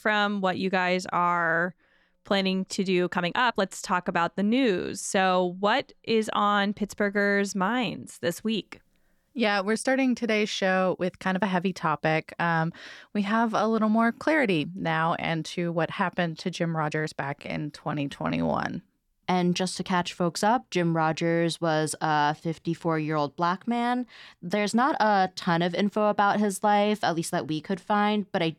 from what you guys are planning to do coming up, let's talk about the news. So, what is on Pittsburghers' minds this week? Yeah, we're starting today's show with kind of a heavy topic. Um, we have a little more clarity now and to what happened to Jim Rogers back in 2021. And just to catch folks up, Jim Rogers was a fifty-four year old black man. There's not a ton of info about his life, at least that we could find, but I